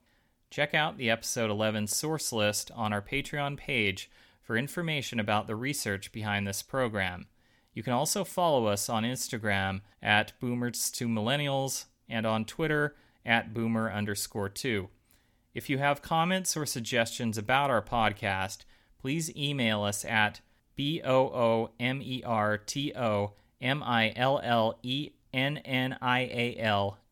check out the episode 11 source list on our patreon page for information about the research behind this program you can also follow us on instagram at boomers to millennials and on twitter at boomer underscore two if you have comments or suggestions about our podcast please email us at b-o-o-m-e-r-t-o. M I L L E N N I A L